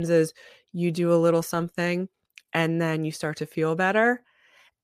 is you do a little something and then you start to feel better